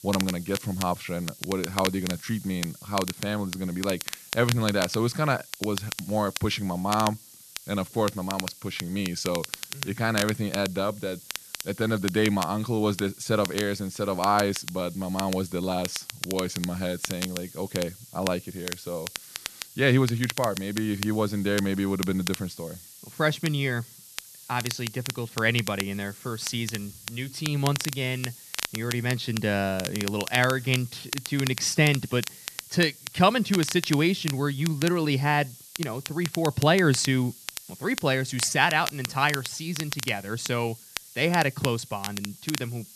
what I'm going to get from Hofstra and what, how they're going to treat me and how the family is going to be, like, everything like that. So it was kind of was more pushing my mom, and, of course, my mom was pushing me. So mm-hmm. it kind of everything added up that at the end of the day, my uncle was the set of ears and set of eyes, but my mom was the last voice in my head saying, like, okay, I like it here, so yeah he was a huge part maybe if he wasn't there maybe it would have been a different story well, freshman year obviously difficult for anybody in their first season new team once again you already mentioned uh, a little arrogant to an extent but to come into a situation where you literally had you know three four players who well three players who sat out an entire season together so they had a close bond and two of them who